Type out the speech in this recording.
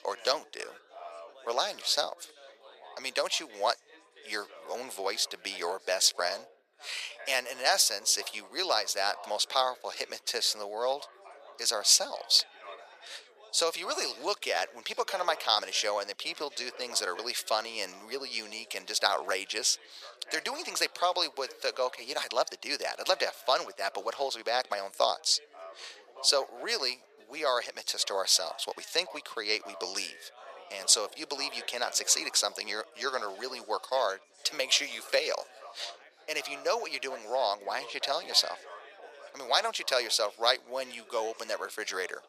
or don't do. Rely on yourself. I mean, don't you want your own voice to be your best friend? And in essence, if you realize that, the most powerful hypnotist in the world is ourselves so if you really look at when people come to my comedy show and the people do things that are really funny and really unique and just outrageous they're doing things they probably would go okay you know i'd love to do that i'd love to have fun with that but what holds me back my own thoughts so really we are a hypnotist to ourselves what we think we create we believe and so if you believe you cannot succeed at something you're, you're going to really work hard to make sure you fail and if you know what you're doing wrong why aren't you telling yourself i mean why don't you tell yourself right when you go open that refrigerator